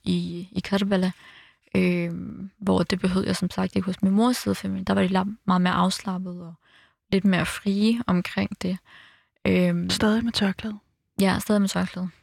i i Karabala, øhm, hvor det behøvede jeg som sagt ikke hos min mors side, for mig. der var de meget mere afslappede og lidt mere frie omkring det. Øhm, stadig med tørklæde. Ja, stadig med tørklæde.